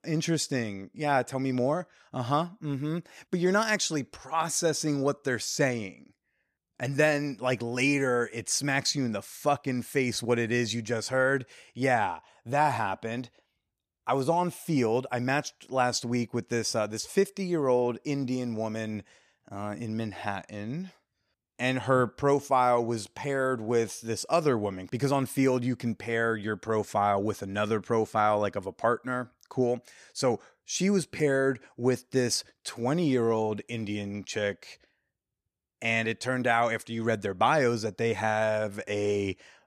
interesting, yeah. Tell me more, uh huh, mm hmm. But you're not actually processing what they're saying, and then like later, it smacks you in the fucking face. What it is you just heard? Yeah, that happened. I was on field. I matched last week with this uh, this fifty year old Indian woman uh, in Manhattan, and her profile was paired with this other woman because on field you can pair your profile with another profile, like of a partner. Cool. So she was paired with this twenty year old Indian chick, and it turned out after you read their bios that they have a